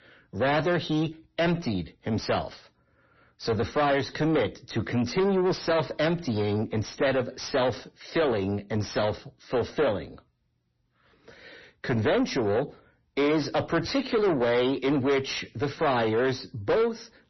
Rather, he emptied himself. So the friars commit to continual self emptying instead of self filling and self fulfilling. Conventual is a particular way in which the friars both